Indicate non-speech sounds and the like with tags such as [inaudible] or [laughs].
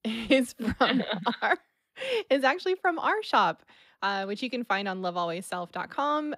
is from [laughs] our is actually from our shop, uh, which you can find on lovealwayself.com